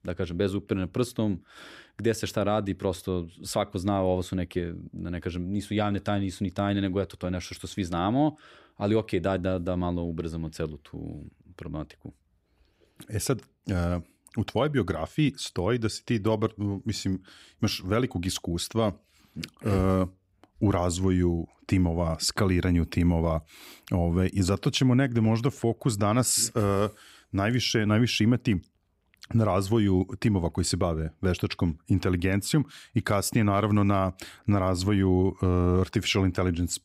da kažem, bez uprene prstom, gde se šta radi, prosto svako zna, ovo su neke, da ne kažem, nisu javne tajne, nisu ni tajne, nego eto, to je nešto što svi znamo, ali okej, okay, daj da, da malo ubrzamo celu tu, problematiku. Essa uh u tvojoj biografiji stoji da si ti dobar, mislim, imaš velikog iskustva uh u razvoju timova, skaliranju timova, ove i zato ćemo negde možda fokus danas uh, najviše, najviše imati na razvoju timova koji se bave veštačkom inteligencijom i kasnije naravno na na razvoju uh, artificial intelligence